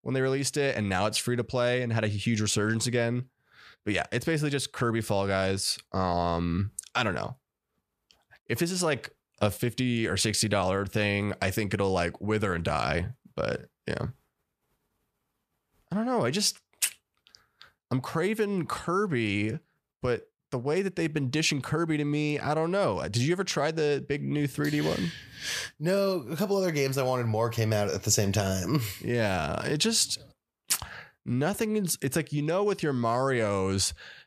when they released it, and now it's free to play and had a huge resurgence again. But yeah, it's basically just Kirby Fall Guys. Um, I don't know. If this is like a $50 or $60 thing, I think it'll like wither and die. But yeah. I don't know. I just. I'm craving Kirby, but the way that they've been dishing Kirby to me, I don't know. Did you ever try the big new 3D one? No. A couple other games I wanted more came out at the same time. Yeah. It just. Nothing is, it's like you know, with your Mario's,